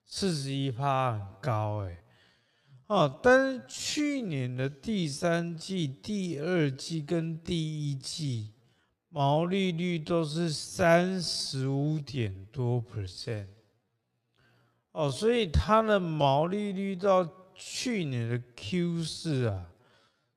四十一趴很高诶，哦，但是去年的第三季、第二季跟第一季毛利率都是三十五点多 percent 哦，所以它的毛利率到去年的 Q 四啊